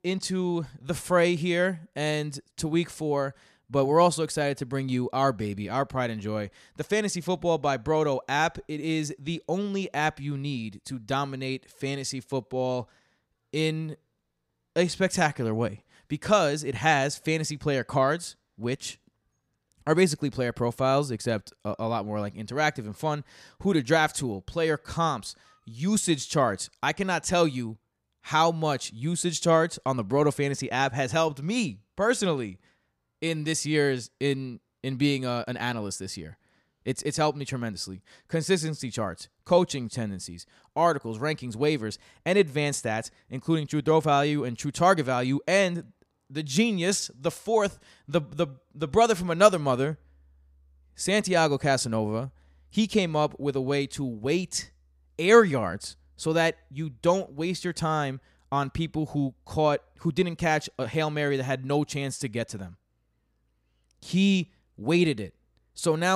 into the fray here and to week four but we're also excited to bring you our baby, our pride and joy. The Fantasy Football by Brodo app, it is the only app you need to dominate fantasy football in a spectacular way because it has fantasy player cards which are basically player profiles except a lot more like interactive and fun, who to draft tool, player comps, usage charts. I cannot tell you how much usage charts on the Brodo Fantasy app has helped me personally in this year's in in being a, an analyst this year it's it's helped me tremendously consistency charts coaching tendencies articles rankings waivers and advanced stats including true throw value and true target value and the genius the fourth the the, the brother from another mother santiago casanova he came up with a way to weight air yards so that you don't waste your time on people who caught who didn't catch a hail mary that had no chance to get to them he weighted it, so now